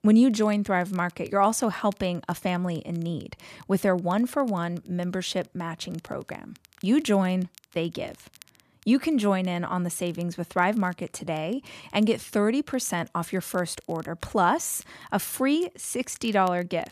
when you join thrive market you're also helping a family in need with their one-for-one membership matching program you join they give you can join in on the savings with thrive market today and get 30% off your first order plus a free $60